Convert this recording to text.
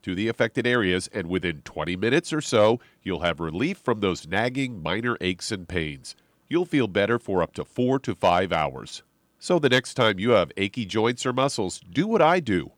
To the affected areas, and within 20 minutes or so, you'll have relief from those nagging, minor aches and pains. You'll feel better for up to four to five hours. So, the next time you have achy joints or muscles, do what I do